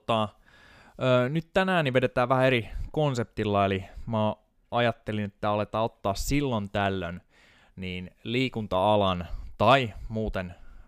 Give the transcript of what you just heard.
nyt tänään vedetään vähän eri konseptilla, eli mä ajattelin, että aletaan ottaa silloin tällön niin liikunta-alan tai muuten